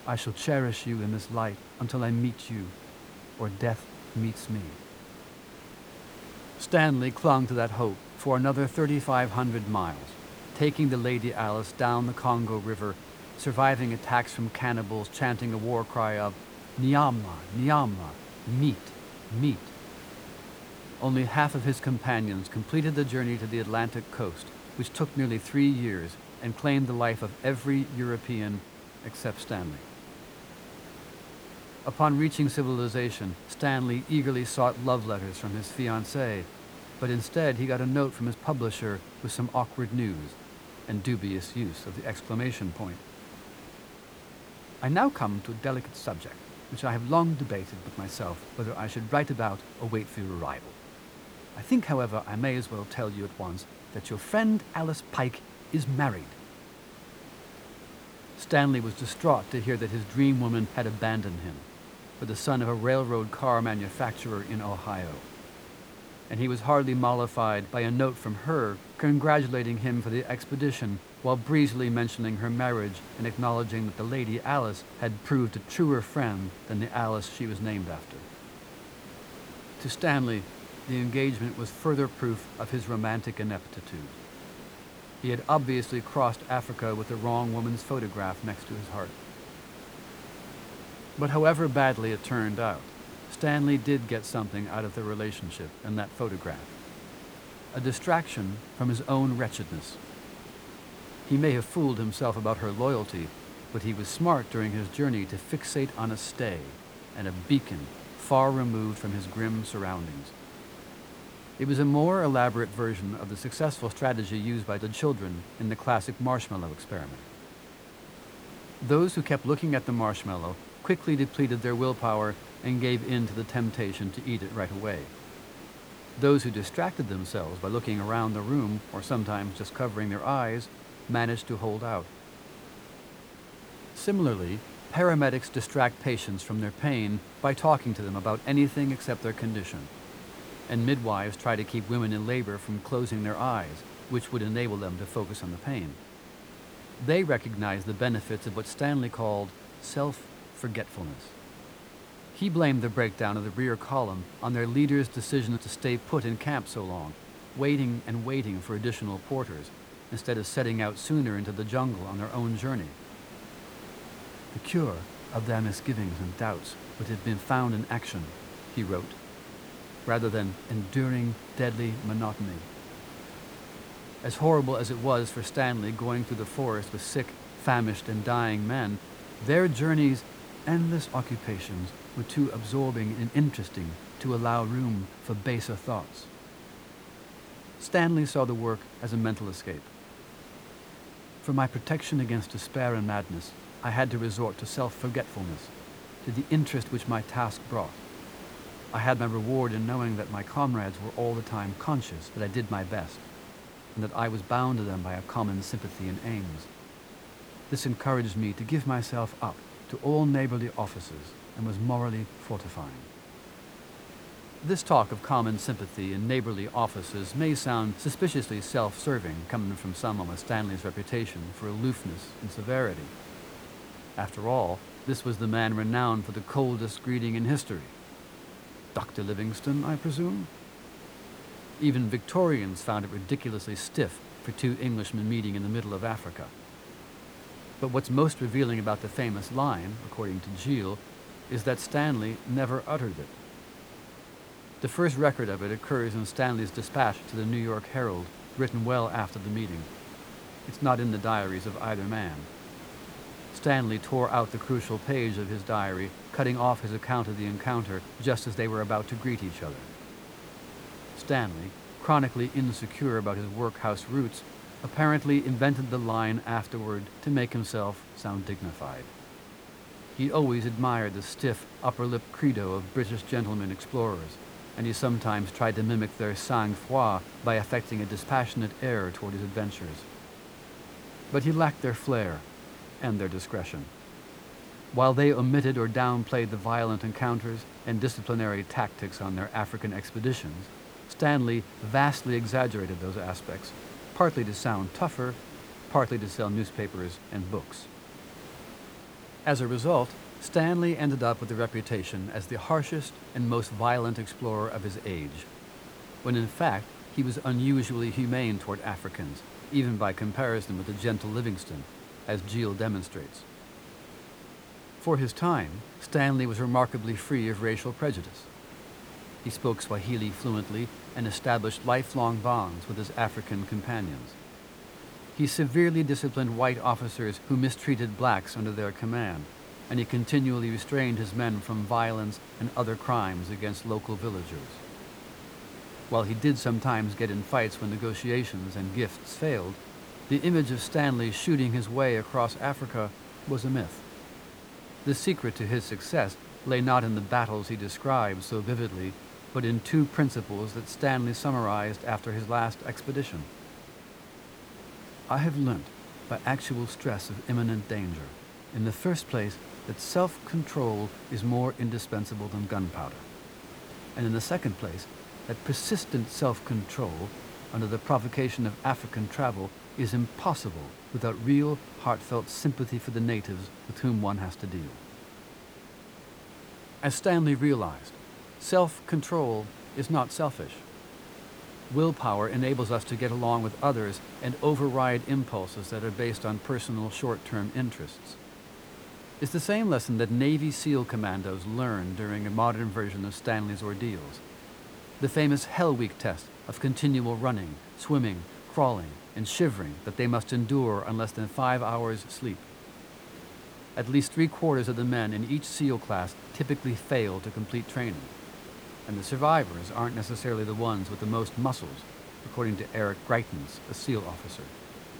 I shall cherish you in this light until I meet you, or death meets me. Stanley clung to that hope for another 3,500 miles, taking the Lady Alice down the Congo River, surviving attacks from cannibals, chanting a war cry of Nyama, Nyama, meet, meet. Only half of his companions completed the journey to the Atlantic coast, which took nearly three years and claimed the life of every European except Stanley. Upon reaching civilization, Stanley eagerly sought love letters from his fiancee, but instead he got a note from his publisher with some awkward news and dubious use of the exclamation point. I now come to a delicate subject which I have long debated with myself whether I should write about or wait for your arrival. I think, however, I may as well tell you at once that your friend Alice Pike is married. Stanley was distraught to hear that his dream woman had abandoned him for the son of a railroad car manufacturer in Ohio, and he was hardly mollified by a note from her congratulating him for the expedition while breezily mentioning her marriage and acknowledging that the lady Alice had proved a truer friend than the Alice she was named after. To Stanley, the engagement was further proof of his romantic ineptitude. He had obviously crossed Africa with the wrong woman's photograph next to his heart, but however badly it turned out, Stanley did get something out of the relationship and that photograph- a distraction from his own wretchedness. He may have fooled himself about her loyalty, but he was smart during his journey to fixate on a stay and a beacon far removed from his grim surroundings. It was a more elaborate version of the successful strategy used by the children in the classic marshmallow experiment. Those who kept looking at the marshmallow quickly depleted their willpower and gave in to the temptation to eat it right away. Those who distracted themselves by looking around the room or sometimes just covering their eyes managed to hold out. Similarly, paramedics distract patients from their pain by talking to them about anything except their condition. And midwives try to keep women in labor from closing their eyes, which would enable them to focus on the pain. They recognize the benefits of what Stanley called self forgetfulness. He blamed the breakdown of the rear column on their leaders' decision to stay put in camp so long, waiting and waiting for additional porters, instead of setting out sooner into the jungle on their own journey. The cure of their misgivings and doubts would have been found in action, he wrote. Rather than enduring deadly monotony. As horrible as it was for Stanley going through the forest with sick, famished, and dying men, their journeys, endless occupations, were too absorbing and interesting to allow room for baser thoughts. Stanley saw the work as a mental escape. For my protection against despair and madness, I had to resort to self forgetfulness, to the interest which my task brought. I had my reward in knowing that my comrades were all the time conscious that I did my best, and that I was bound to them by a common sympathy and aims. This encouraged me to give myself up to all neighborly offices and was morally fortifying. This talk of common sympathy and neighborly offices may sound suspiciously self serving, coming from some on Stanley's reputation for aloofness and severity. After all, this was the man renowned for the coldest greeting in history. Dr. Livingston, I presume? Even Victorians found it ridiculously stiff for two Englishmen meeting in the middle of Africa. But what's most revealing about the famous line, according to Gill, is that Stanley never uttered it. The first record of it occurs in Stanley's dispatch to the New York Herald, written well after the meeting. It's not in the diaries of either man stanley tore out the crucial page of his diary cutting off his account of the encounter just as they were about to greet each other stanley chronically insecure about his workhouse roots apparently invented the line afterward to make himself sound dignified he always admired the stiff upper lip credo of british gentlemen explorers and he sometimes tried to mimic their sang froid by affecting a dispassionate air toward his adventures but he lacked their flair. And their discretion. While they omitted or downplayed the violent encounters and disciplinary tactics on their African expeditions, Stanley vastly exaggerated those aspects, partly to sound tougher, partly to sell newspapers and books. As a result, Stanley ended up with a reputation as the harshest and most violent explorer of his age, when in fact he was unusually humane toward Africans, even by comparison with the gentle Livingston. As Geel demonstrates. For his time, Stanley was remarkably free of racial prejudice. He spoke Swahili fluently and established lifelong bonds with his African companions. He severely disciplined white officers who mistreated blacks under their command, and he continually restrained his men from violence and other crimes against local villagers. While he did sometimes get in fights when negotiations and gifts failed, the image of Stanley shooting his way across Africa was a myth. The secret to his success lay not in the battles he described so vividly, but in two principles that Stanley summarized after his last expedition. I have learnt by actual stress of imminent danger in the first place that self-control is more indispensable than gunpowder, and in the second place that persistent self-control under the provocation of African travel is impossible without real heartfelt sympathy for the natives with whom one has to deal as stanley realized self-control is not selfish willpower enables us to get along with others and override impulses that are based on personal short-term interests. it's the same lesson that navy seal commandos learn during a modern version of stanley's ordeals the famous hell week test of continual running swimming crawling and shivering that they must endure on less than five hours sleep at least three quarters of the men in each seal class typically fail to complete training and the survivors aren't necessarily the ones with the most muscles according to eric greitens a seal officer